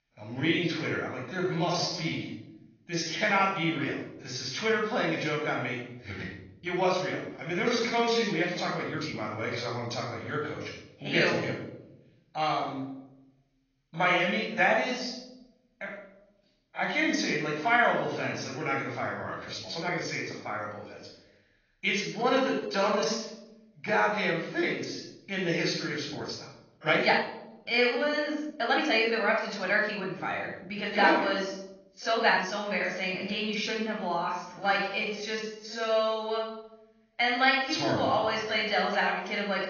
I'm reading Twitter. I'm like, there must be. This cannot be real. This is Twitter playing a joke on me. It was real. I mean there was coaching. We have to talk about your team by the way cuz I want to talk about your coach. We'll hey, get yo. to him. Um, Miami that is I can't even say it. Like fireable offense. Like we're not going to fire Mario Cristobal. So I'm not going to say it's a fireable offense. It's one of the dumbest goddamn things in the history of sports, though. Right? Yeah. It was let me tell you if it were up to Twitter, he wouldn't be fired because it that be. was so bad, so embarrassing. A game you shouldn't have lost. Like it's just so, and like people will always play devil's advocate of like,